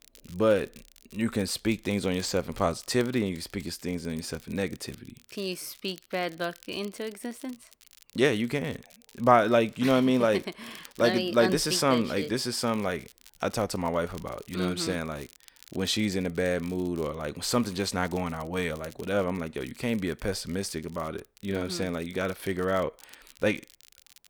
but you can speak things on yourself in positivity and you can speak things on yourself in negativity. Can you speak bad luck into existence? Yeah, you can. But like, you know what I mean like Like, like, this like this is something like this is some like I talk to my wife about, you know mm-hmm. what I'm saying? Like when she's in a bad mood or like when something just not going our way or like whatever. I'm like, yo, you can't be a pessimistic about it. You know mm-hmm. what I'm saying? Like you gotta figure out like